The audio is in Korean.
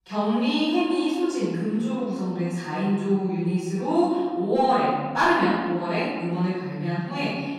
경리, 혜미, 소진, 금조로 구성된 4인조 유닛으로 5월에 빠르면 5월에 음원을 발매한 후에